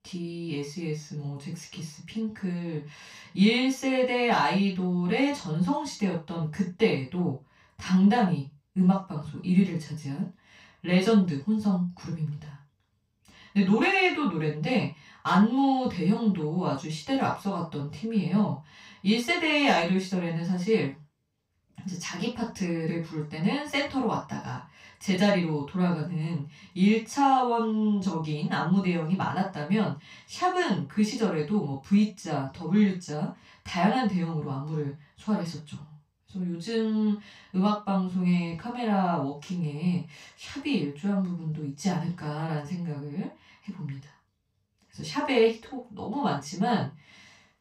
S.E.S, 상잭키키핑 뭐 핑클, 1세대아이돌의 전성시대였던 그때에도 당당히 음악방송 1위를 차지한 레전드 혼성 그룹입니다. 네, 노래도 노랜데, 안무 대형도 아주 시대를 앞서갔던 팀이에요. 1세대의 아이돌 시절에는 사실, 이제 자기 파트를 부를 때는 센터로 왔다가 제자리로 돌아가는 1차원적인 안무 대형이 많았다면, 샵은 그 시절에도 뭐 V자, W자, 다양한 대형으로 안무를 소화를 했었죠. 그래서 요즘 음악방송에 카메라 워킹에 샵이 일조한 부분도 있지 않을까라는 생각을 해봅니다. 그래서 샵에 히트곡 너무 많지만